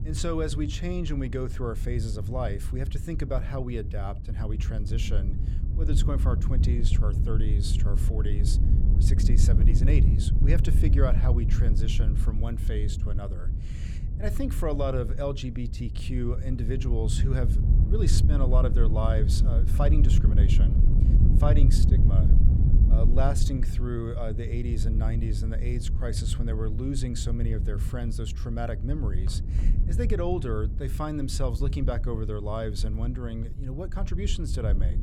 And so as we change and we go through our phases of life, we have to think about how we adapt and how we transition whether it's going from our 20s to our 30s, to our 40s, or 60s, 70s and 80s. We have to figure out how we transition from one phase to another. And I think for a lot of LGBTQ individuals who have really spent a lot of their lives uh, fighting discrimination, fighting stigma, uh, lasting through uh, the 80s and 90s and the aids crisis when they were losing so many of their friends, those traumatic memories. as they get older, they find themselves looking back over their lives and wondering, you know, what contributions did i